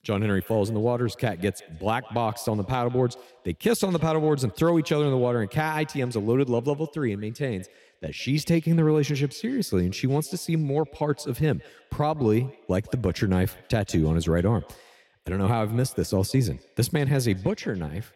John Henry falls in the water's cat gets black boxed on the paddleboards they kiss on the paddleboards and throw each other in the water and cat ITM's a loaded love level 3 and maintains that she's taking the relationship seriously and she wants to see more parts of him probably like the butcher knife tattoo on his right arm I don't know how I've missed this all season this man has a butcher knife